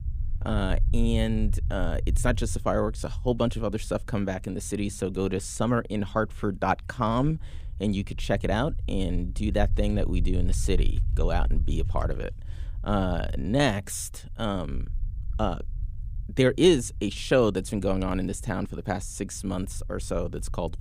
Uh, and uh, it's not just the fireworks, a whole bunch of other stuff come back in the city. So go to summerinhartford.com and you could check it out and do that thing that we do in the city. Go out and be a part of it. Uh, next, um, uh, there is a show that's been going on in this town for the past six months or so that's called